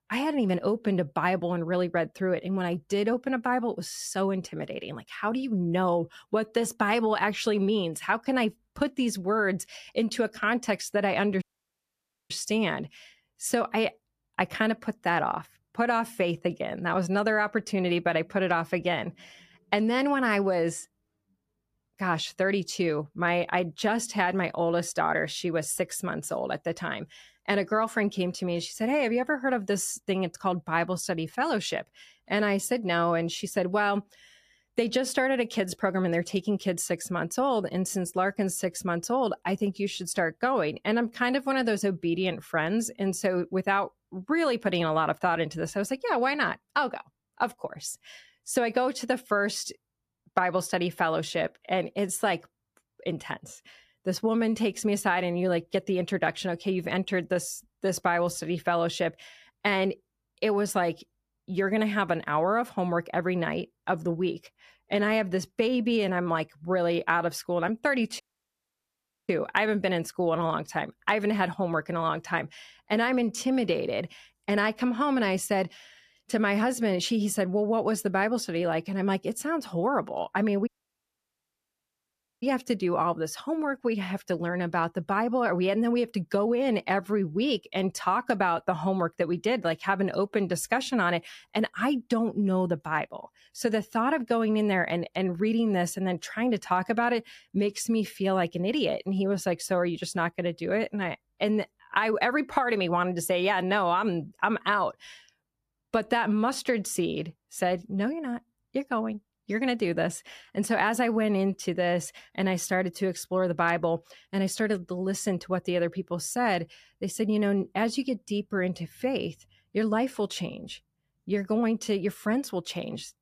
I hadn't even opened a Bible and really read through it and when I did open a Bible it was so intimidating like how do you know what this Bible actually means how can I put these words into a context that I understand so I I kind of put that off put off faith again that was another opportunity but I put it off again and then when I was gosh 32 my i just had my oldest daughter she was six months old at the time and a girlfriend came to me and she said hey have you ever heard of this thing it's called bible study fellowship and i said no and she said well they just started a kids program and they're taking kids six months old and since larkin's six months old i think you should start going and i'm kind of one of those obedient friends and so without really putting a lot of thought into this i was like yeah why not i'll go of course so i go to the first bible study fellowship and it's like intense this woman takes me aside and you like get the introduction okay you've entered this this bible study fellowship and it was like you're gonna have an hour of homework every night of the week and i have this baby and i'm like really out of school and i'm 32 i haven't been in school in a long time i haven't had homework in a long time and i'm intimidated and i come home and i said to my husband, she, he said, well, what was the Bible study like? And I'm like, it sounds horrible. I mean, we have to do all this homework. We have to learn about the Bible. Are we, and then we have to go in every week and talk about the homework that we did, like have an open discussion on it. And I don't know the Bible. So the thought of going in there and, and reading this and then trying to talk about it makes me feel like an idiot. And he was like, so are you just not going to do it? And I, and I, every part of me wanted to say, yeah, no, I'm, I'm out, but that mustard seed. Said, no, you're not. You're going. You're going to do this. And so, as I went into this and I started to explore the Bible and I started to listen to what the other people said, they said, you know, as you get deeper into faith, your life will change. You're going to, your friends will change.